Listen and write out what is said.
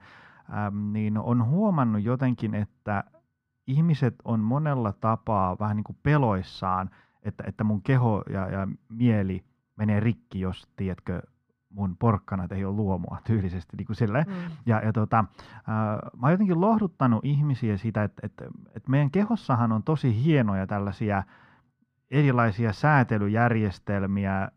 niin on huomannut jotenkin, että ihmiset on monella tapaa vähän niin kuin peloissaan, että, että mun keho ja, ja mieli menee rikki, jos tiedätkö mun porkkana, että ei ole luomua tyylisesti. Niin kuin mm. ja, ja tota, ää, mä oon jotenkin lohduttanut ihmisiä sitä, että, että, että, meidän kehossahan on tosi hienoja tällaisia erilaisia säätelyjärjestelmiä